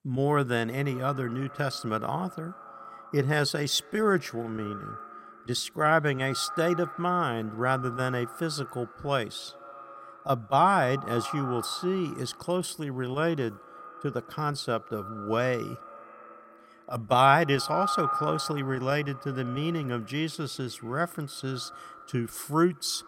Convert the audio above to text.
more than any other New Testament author it has a spiritual meaning describing a state of mind rather than a physical place Abide, as you will see, is closely related to the concept of way. Abide is also closely related to the meaning of Jesus' references to fruits